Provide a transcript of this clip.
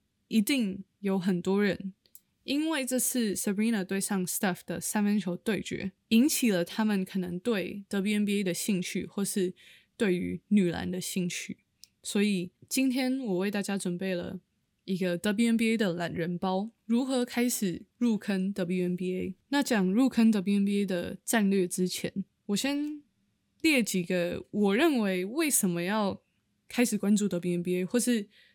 一定有很多人，因为这次 s a b r i n a 对上 Staff 的三分球对决，引起了他们可能对 WNBA 的兴趣，或是对于女篮的兴趣。所以今天我为大家准备了一个 WNBA 的懒人包，如何开始入坑 WNBA？那讲入坑 WNBA 的战略之前，我先列几个我认为为什么要开始关注 WNBA，或是